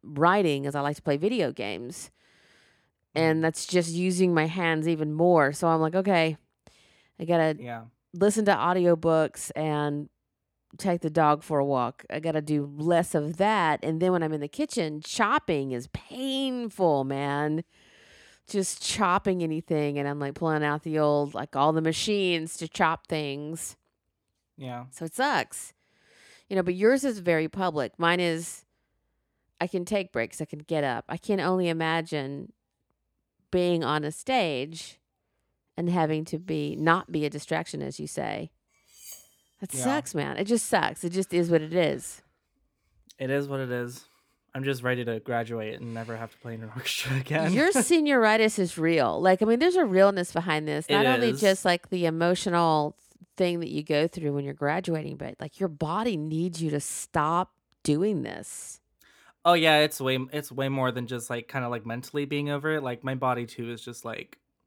writing is I like to play video games, and that's just using my hands even more. So I'm like, okay, I gotta yeah. listen to audiobooks and take the dog for a walk. I gotta do less of that. And then when I'm in the kitchen, chopping is painful, man. Just chopping anything, and I'm like pulling out the old, like all the machines to chop things. Yeah. So it sucks. You know, but yours is very public. Mine is, I can take breaks. I can get up. I can only imagine being on a stage and having to be not be a distraction, as you say. That yeah. sucks, man. It just sucks. It just is what it is. It is what it is. I'm just ready to graduate and never have to play in an orchestra again. Your senioritis is real. Like, I mean, there's a realness behind this, not it is. only just like the emotional. Thing that you go through when you're graduating, but like your body needs you to stop doing this. Oh yeah, it's way it's way more than just like kind of like mentally being over it. Like my body too is just like,